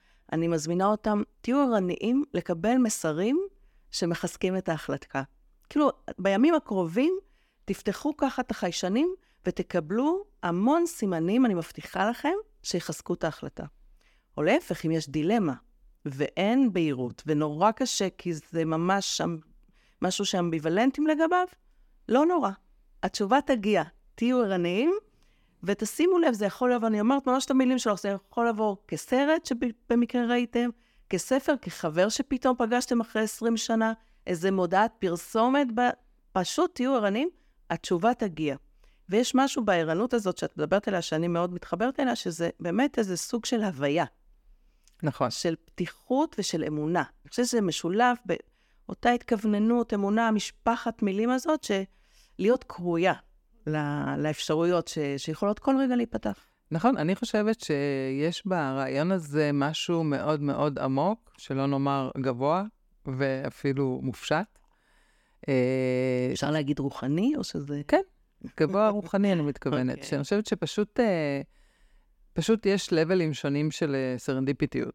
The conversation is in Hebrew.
אני מזמינה אותם, תהיו ערניים לקבל מסרים שמחזקים את ההחלטה. כאילו, בימים הקרובים... תפתחו ככה את החיישנים ותקבלו המון סימנים, אני מבטיחה לכם, שיחזקו את ההחלטה. או להפך, אם יש דילמה ואין בהירות, ונורא קשה כי זה ממש שם, משהו שהאמביוולנטים לגביו, לא נורא. התשובה תגיע, תהיו ערניים, ותשימו לב, זה יכול לעבור, אני אומרת ממש את המילים שלך, זה יכול לעבור כסרט שבמקרה ראיתם, כספר, כחבר שפתאום פגשתם אחרי 20 שנה, איזה מודעת פרסומת, פשוט תהיו ערניים. התשובה תגיע. ויש משהו בערנות הזאת שאת מדברת אליה, שאני מאוד מתחברת אליה, שזה באמת איזה סוג של הוויה. נכון. של פתיחות ושל אמונה. אני נכון. חושב שזה משולב באותה התכווננות, אמונה, משפחת מילים הזאת, שלהיות שלה קרויה לאפשרויות ש- שיכולות כל רגע להיפתח. נכון, אני חושבת שיש ברעיון הזה משהו מאוד מאוד עמוק, שלא נאמר גבוה, ואפילו מופשט. Uh, אפשר להגיד רוחני או שזה... כן, גבוה רוחני אני מתכוונת. Okay. שאני חושבת שפשוט uh, פשוט יש לבלים שונים של